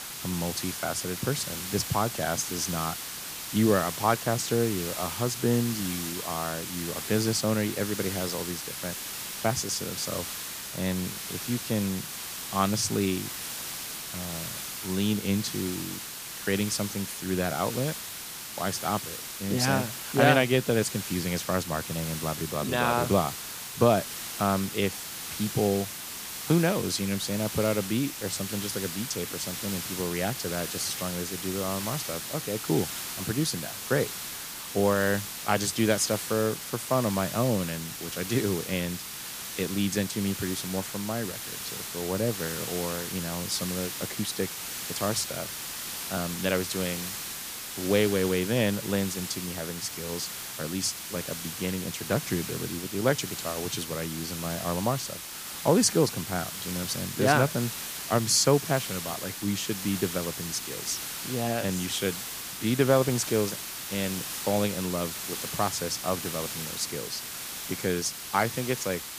a multifaceted person. This podcast is not. You are a podcaster, you're a husband, you are you're a business owner, everybody has all these different facets to themselves. And if you can honestly uh, lean into creating something through that outlet, why stop it? You know yeah, what I'm yeah. I mean, I get that it's confusing as far as marketing and blah, blah, blah, blah, blah, nah. blah, blah, blah. But um, if people, who knows you know what i'm saying i put out a beat or something just like a beat tape or something and people react to that just as strongly as they do the lmr stuff okay cool i'm producing now great or i just do that stuff for for fun on my own and which i do and it leads into me producing more for my records or for whatever or you know some of the acoustic guitar stuff um, that i was doing way, way, way then lends into me having skills or at least like a beginning introductory ability with the electric guitar, which is what I use in my R Lamar stuff. All these skills compound. You know what I'm saying? There's yeah. nothing I'm so passionate about. Like we should be developing skills. Yes. And you should be developing skills and falling in love with the process of developing those skills. Because I think it's like